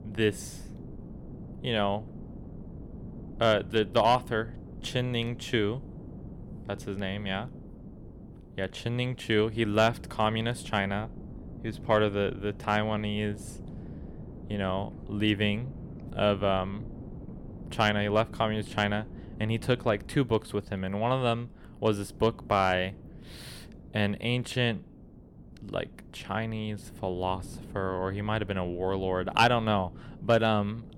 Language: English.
this you know uh the the author, Chin Ning Chu. That's his name, yeah. Yeah, Chin Ning Chu. He left communist China. He was part of the, the Taiwanese, you know, leaving of um China. He left Communist China and he took like two books with him. And one of them was this book by an ancient like Chinese philosopher or he might have been a warlord. I don't know. But um